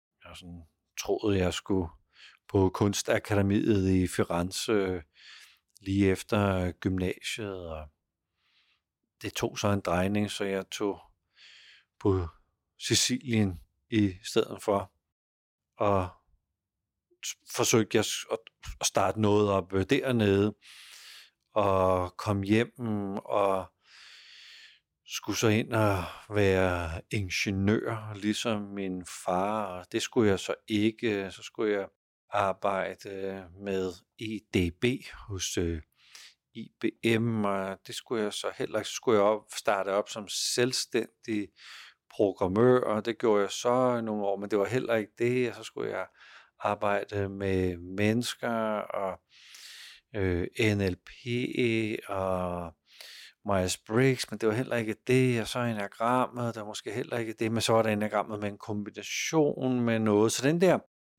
Jeg sådan, troede, jeg skulle på kunstakademiet i Firenze øh, lige efter gymnasiet og det tog så en drejning, så jeg tog på Sicilien i stedet for, og forsøgte jeg at starte noget op dernede, og kom hjem og skulle så ind og være ingeniør, ligesom min far, det skulle jeg så ikke, så skulle jeg arbejde med EDB hos IBM, og det skulle jeg så heller ikke, så skulle jeg starte op som selvstændig programmør, og det gjorde jeg så i nogle år, men det var heller ikke det, og så skulle jeg arbejde med mennesker, og NLP, og Myers Briggs, men det var heller ikke det, og så enagrammet, der måske heller ikke det, men så var der enagrammet med en kombination med noget, så den der